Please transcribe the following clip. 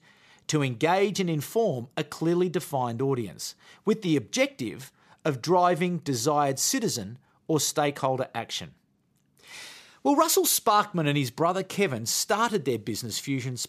to engage and inform a clearly defined audience with the objective of driving desired citizen or stakeholder action. Well, Russell Sparkman and his brother Kevin started their business Fusion